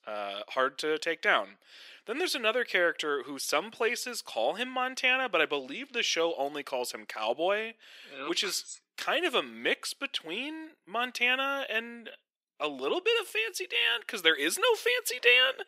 uh, hard to take down. Then there's another character who some places call him Montana, but I believe the show only calls him Cowboy, yeah. which is kind of a mix between Montana and. A little bit of Fancy Dan, because there is no Fancy Dan.